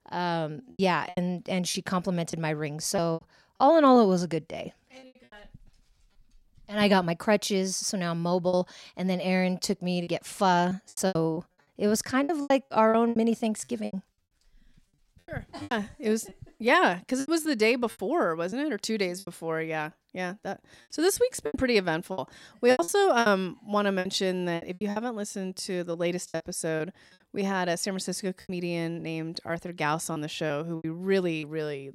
Um, yeah, and and she complimented my ring. So all in all, it was a good day. And, you got- and I got my crutches, so now I'm mobile. And then Aaron took me to get pho, So it was kind of like our own mini Thanksgiving. Sure. Yeah. It was. Yeah, because it was the day before, wasn't it, or two days before? Yeah, yeah. That. So this week's been pretty eventful. We also um, want to mention that if you haven't listened to the latest episode, we had a San Francisco comedian named Arthur Gauss on the show, who we really, really